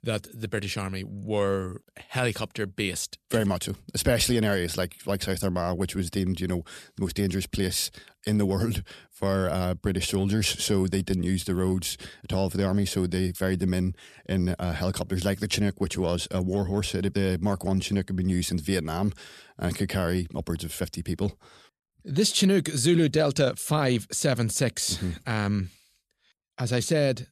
that the British Army were helicopter based very much, so, especially in areas like like South Armagh, which was deemed you know the most dangerous place. In the world for uh, British soldiers. So they didn't use the roads at all for the army. So they ferried them in in uh, helicopters like the Chinook, which was a warhorse. The Mark I Chinook had been used in Vietnam and could carry upwards of 50 people. This Chinook Zulu Delta 576, mm-hmm. um, as I said,